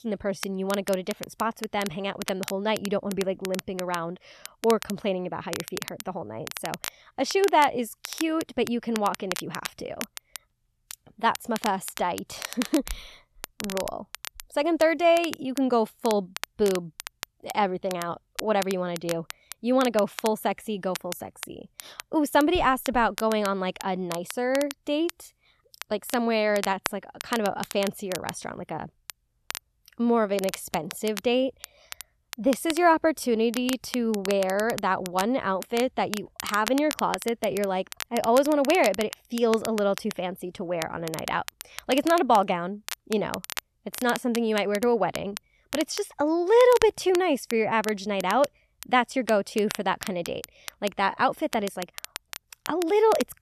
the person you want to go to different spots with them hang out with them the whole night you don't want to be like limping around or complaining about how your feet hurt the whole night so a shoe that is cute but you can walk in if you have to that's my first date rule second third day you can go full boob everything out whatever you want to do you want to go full sexy go full sexy oh somebody asked about going on like a nicer date like somewhere that's like a kind of a fancier restaurant like a more of an expensive date this is your opportunity to wear that one outfit that you have in your closet that you're like I always want to wear it but it feels a little too fancy to wear on a night out like it's not a ball gown you know it's not something you might wear to a wedding but it's just a little bit too nice for your average night out that's your go-to for that kind of date like that outfit that is like a little it's